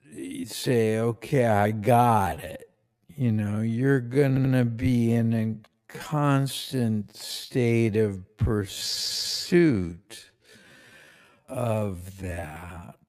say okay i got it you know you're going to be in a constant state of pursuit of that